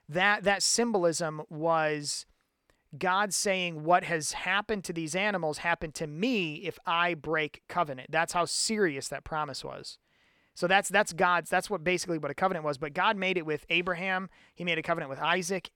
That that symbolism was God saying what has happened to these animals happened to me if I break covenant. That's how serious that promise was. So that's that's God's that's what basically what a covenant was, but God made it with Abraham, he made a covenant with Isaac